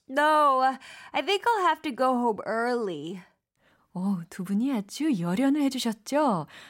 No, I think I'll have to go home early. 오, 두 분이 아주 열연을 해주셨죠?